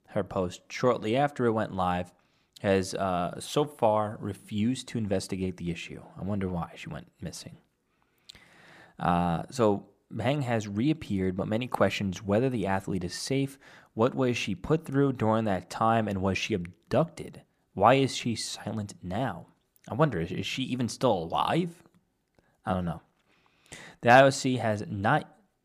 her post shortly after it went live, has uh, so far refused to investigate the issue. I wonder why she went missing. Uh, so. Hang has reappeared, but many questions whether the athlete is safe, what was she put through during that time, and was she abducted? Why is she silent now? I wonder, is she even still alive? I don't know. The IOC has not